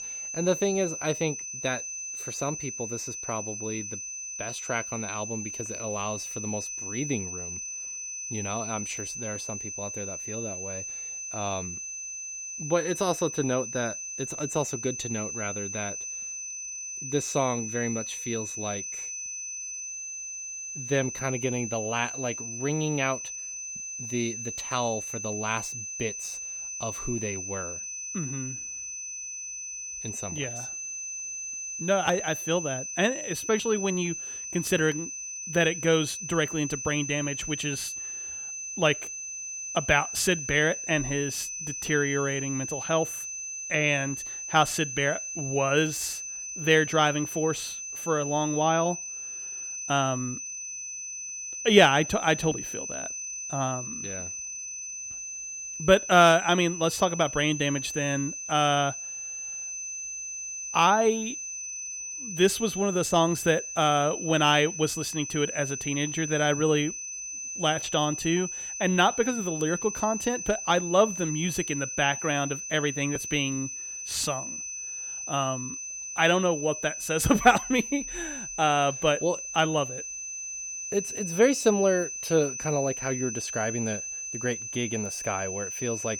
and the thing is i think that for some people, this is probably the best track on the album because it allows for the most breathing room. You know, I'm sure there are some people out there that feel that way, um, but it's also to note that it's it's also good to note rather that this song very much feels like them kind of getting the lat like ringing out the the towel for the last bits of who they were. Mm-hmm. In some yeah. ways. No, I, I feel that. And especially when you consider that it goes directly into brain damage, which is like about Sid Barrett and his deteriorating mental health and how Sid Barrett was their driving force for a long while. Um, Yeah, I, to- I totally feel that. Um, yeah. But uh, I mean, let's talk about brain damage then. Uh, I. This was one of the songs that uh when I was listening to it as a teenager that I really latched on to. And not because of the lyrical content, but I love the music in the background of everything that's being sung. Um I don't know what that says about me. Uh, but well, I love it. It's it's very similar to kind of like how you're describing the the great gig in the sky where it feels